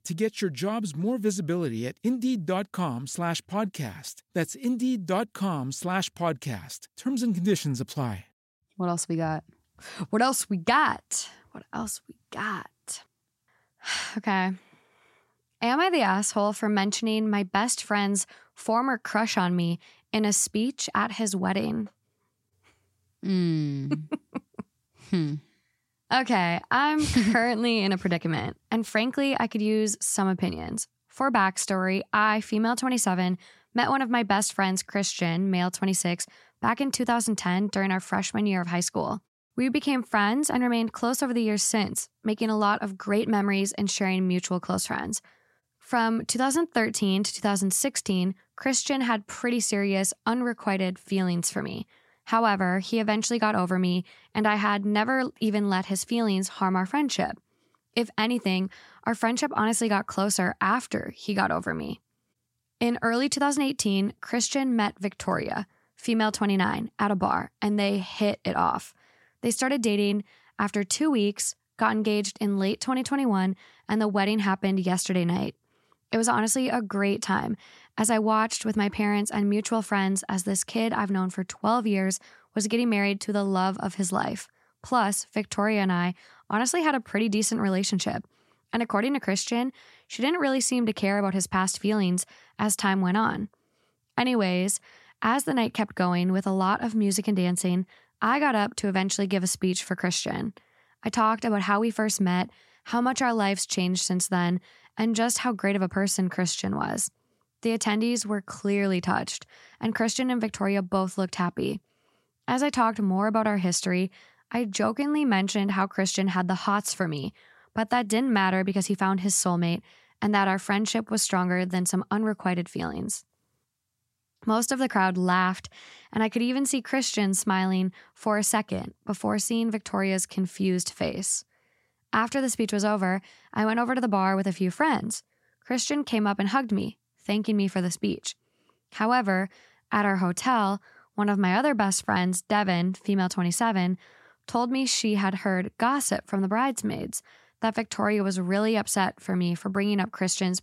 to get your jobs more visibility at Indeed.com slash podcast. That's Indeed.com slash podcast. Terms and conditions apply. What else we got? What else we got? What else we got? Okay. Am I the asshole for mentioning my best friend's former crush on me in a speech at his wedding? Hmm. hmm. Okay. I'm currently in a predicament. And frankly, I could use some opinions. For backstory, I, female 27, met one of my best friends, Christian, male 26, back in 2010 during our freshman year of high school. We became friends and remained close over the years since, making a lot of great memories and sharing mutual close friends. From 2013 to 2016, Christian had pretty serious unrequited feelings for me. However, he eventually got over me, and I had never even let his feelings harm our friendship. If anything, our friendship honestly got closer after he got over me. In early 2018, Christian met Victoria, female 29, at a bar, and they hit it off. They started dating after two weeks, got engaged in late 2021, and the wedding happened yesterday night. It was honestly a great time as I watched with my parents and mutual friends as this kid I've known for 12 years was getting married to the love of his life. Plus, Victoria and I honestly had a pretty decent relationship, and according to Christian, she didn't really seem to care about his past feelings as time went on. Anyways, as the night kept going with a lot of music and dancing, I got up to eventually give a speech for Christian. I talked about how we first met, how much our lives changed since then, and just how great of a person Christian was. The attendees were clearly touched, and Christian and Victoria both looked happy. As I talked more about our history, I jokingly mentioned how Christian had the hots for me, but that didn't matter because he found his soulmate and that our friendship was stronger than some unrequited feelings. Most of the crowd laughed, and I could even see Christian smiling for a second before seeing Victoria's confused face. After the speech was over, I went over to the bar with a few friends. Christian came up and hugged me, thanking me for the speech. However, at our hotel, one of my other best friends, Devin, female 27, Told me she had heard gossip from the bridesmaids that Victoria was really upset for me for bringing up Christian's